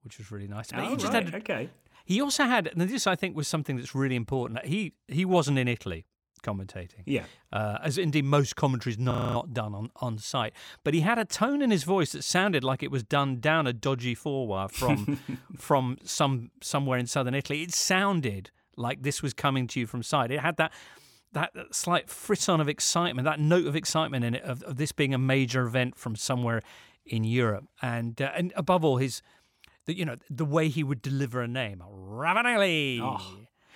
which was really nice. Oh, he, just right. had, okay. he also had and this, I think, was something that's really important. he He wasn't in Italy commentating yeah uh, as indeed most commentary is not done on on site but he had a tone in his voice that sounded like it was done down a dodgy four-wire from from some somewhere in southern italy it sounded like this was coming to you from sight it had that that slight frisson of excitement that note of excitement in it of, of this being a major event from somewhere in europe and uh, and above all his the, you know the way he would deliver a name ravinelli oh.